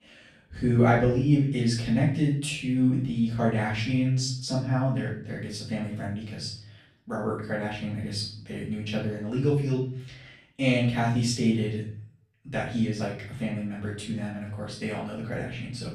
who I believe is connected to the Kardashians somehow. They're, they're, I guess, a family friend because Robert Kardashian, I guess, they knew each other in the legal field. And Kathy stated that he is like a family member to them, and of course, they all know the Kardashians, so